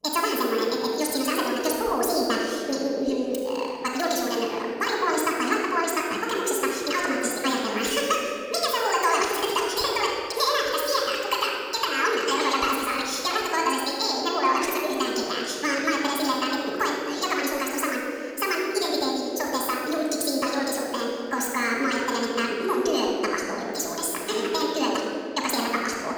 se on vähän semmoinen, että et just siinä on se asetelma, että jos puhuu siitä m- m- m- vaikka julkisuuden varjopuolista tai haittapuolista tai kokemuksista, niin automaattisesti ajatellaan, mikä sä luulet olevan, että niin. se et ole... Ne Enää pitäisi tietää, kuka tää, ketä nämä on nämä perho ja pääskysaari. On. Ja lähtökohtaisesti ei ne luule olevansa yhtään ketään, vaan mä ajattelen silleen, että, että koen jakavani sun kanssa ton saman, saman identiteetin suhteessa julkiksiin tai julkisuuteen, koska mä ajattelen, että mun työ tapahtuu julkisuudessa, mm-hmm. eli mä teen työtä joka siellä tapahtuu.